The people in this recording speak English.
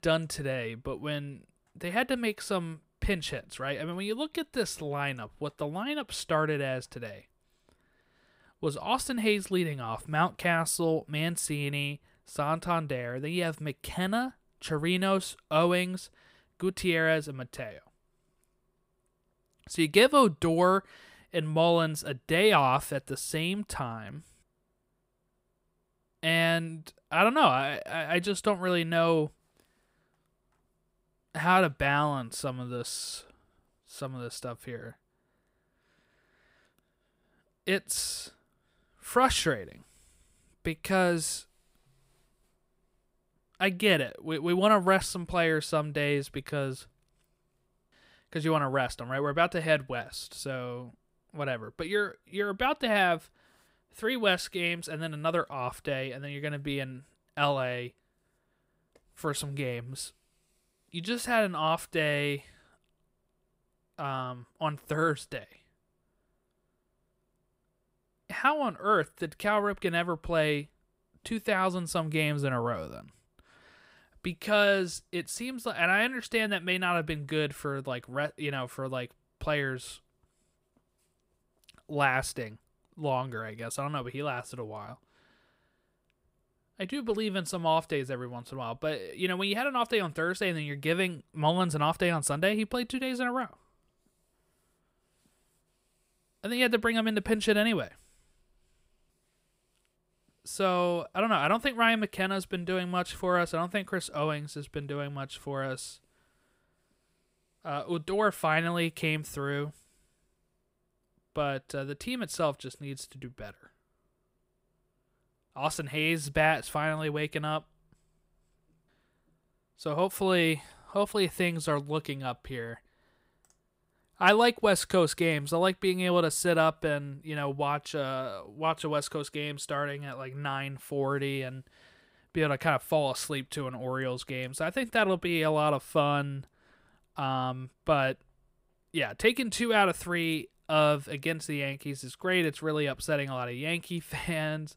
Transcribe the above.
done today, but when they had to make some pinch hits, right? I mean, when you look at this lineup, what the lineup started as today was Austin Hayes leading off, Mountcastle, Mancini, Santander. Then you have McKenna, Chirinos, Owings, Gutierrez, and Mateo. So you give O'Dor and Mullins a day off at the same time and i don't know i i just don't really know how to balance some of this some of this stuff here it's frustrating because i get it we we want to rest some players some days because you want to rest them right we're about to head west so whatever but you're you're about to have 3 West games and then another off day and then you're going to be in LA for some games. You just had an off day um on Thursday. How on earth did Cal Ripken ever play 2000 some games in a row then? Because it seems like and I understand that may not have been good for like you know for like players lasting longer, I guess. I don't know, but he lasted a while. I do believe in some off days every once in a while, but you know, when you had an off day on Thursday and then you're giving Mullins an off day on Sunday, he played two days in a row. And then you had to bring him in to pinch it anyway. So I don't know. I don't think Ryan McKenna's been doing much for us. I don't think Chris Owings has been doing much for us. Uh Odor finally came through. But uh, the team itself just needs to do better. Austin Hayes bats finally waking up. So hopefully, hopefully things are looking up here. I like West Coast games. I like being able to sit up and you know watch a watch a West Coast game starting at like nine forty and be able to kind of fall asleep to an Orioles game. So I think that'll be a lot of fun. Um, but yeah, taking two out of three of against the yankees is great it's really upsetting a lot of yankee fans